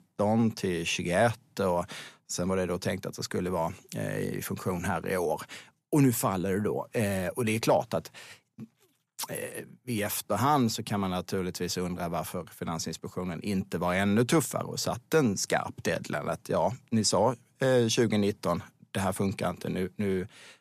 till 2021. Sen var det då tänkt att det skulle vara eh, i funktion här i år. Och nu faller det då. Eh, och det är klart att eh, i efterhand så kan man naturligtvis undra varför Finansinspektionen inte var ännu tuffare och satt en skarp deadline. Att ja, ni sa eh, 2019, det här funkar inte nu. Nu